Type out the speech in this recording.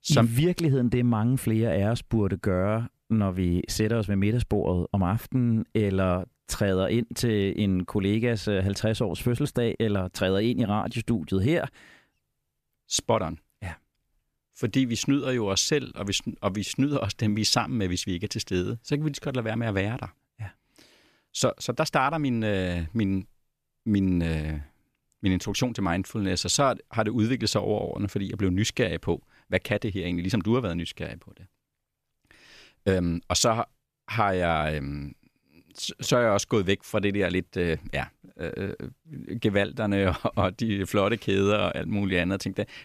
Som I virkeligheden, det er mange flere af os burde gøre, når vi sætter os med middagsbordet om aftenen, eller træder ind til en kollega's 50-års fødselsdag, eller træder ind i radiostudiet her, Spot on. Fordi vi snyder jo os selv, og vi, og vi snyder også, dem vi er sammen med, hvis vi ikke er til stede, så kan vi så godt lade være med at være der. Ja. Så, så der starter min, øh, min, øh, min introduktion til mindfulness, og så har det udviklet sig over årene, fordi jeg blev nysgerrig på. Hvad kan det her egentlig ligesom du har været nysgerrig på det. Øhm, og så har jeg. Øhm, så er jeg også gået væk fra det der lidt ja, gevalterne og de flotte kæder og alt muligt andet. Jeg tænkte, at